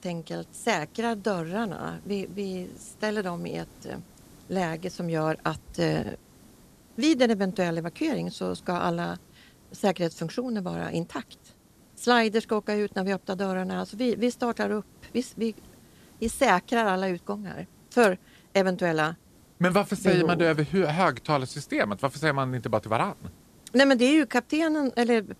enkelt säkrar dörrarna. Vi, vi ställer dem i ett läge som gör att uh, vid en eventuell evakuering så ska alla säkerhetsfunktioner vara intakt. Slider ska åka ut när vi öppnar dörrarna, alltså vi, vi startar upp, vi, vi, vi säkrar alla utgångar. för eventuella... Men varför säger man det över högtalarsystemet? Varför säger man inte bara till varann? Nej, men det är ju kaptenen, eller